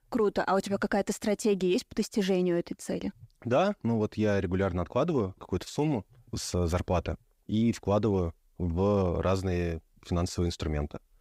Круто. А у тебя какая-то стратегия есть по достижению этой цели? Да. Ну вот я регулярно откладываю какую-то сумму с зарплаты и вкладываю в разные финансовые инструменты.